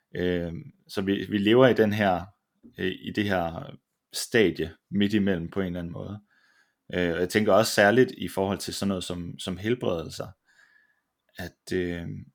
Så vi lever i den her i det her stadie midt imellem på en eller anden måde. Jeg tænker også særligt i forhold til sådan noget som, som helbredelse at